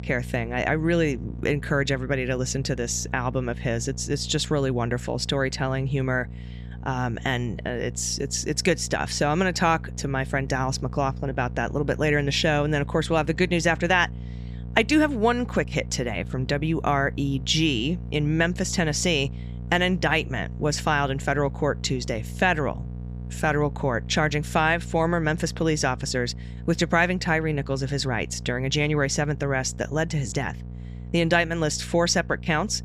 care thing. I, I really encourage everybody to listen to this album of his. It's it's just really wonderful storytelling, humor, um, and it's it's it's good stuff. So I'm going to talk to my friend Dallas McLaughlin about that a little bit later in the show, and then of course we'll have the good news after that. I do have one quick hit today from WREG in Memphis, Tennessee. An indictment was filed in federal court Tuesday. Federal, federal court charging five former Memphis police officers with depriving Tyree Nichols of his rights during a January 7th arrest that led to his death. The indictment lists four separate counts,